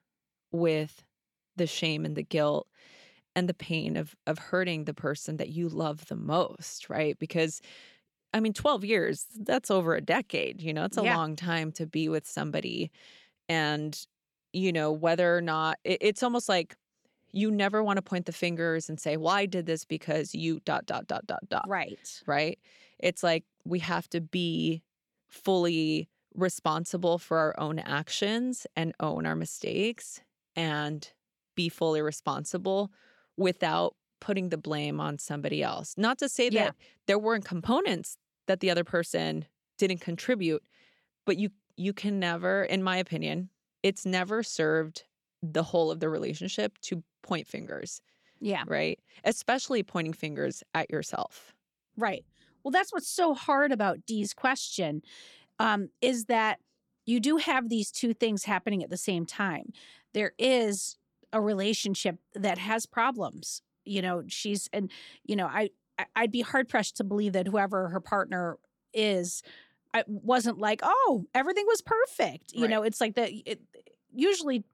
with the shame and the guilt and the pain of of hurting the person that you love the most, right? Because, I mean, twelve years—that's over a decade. You know, it's a yeah. long time to be with somebody. And, you know, whether or not it's almost like you never want to point the fingers and say, "Why well, did this?" Because you dot dot dot dot dot. Right. Right. It's like we have to be fully responsible for our own actions and own our mistakes and be fully responsible. Without putting the blame on somebody else, not to say that yeah. there weren't components that the other person didn't contribute, but you you can never, in my opinion, it's never served the whole of the relationship to point fingers, yeah, right, especially pointing fingers at yourself, right. Well, that's what's so hard about Dee's question um, is that you do have these two things happening at the same time. There is. A relationship that has problems, you know. She's and you know, I I'd be hard pressed to believe that whoever her partner is, I wasn't like, oh, everything was perfect. You right. know, it's like that. It, usually,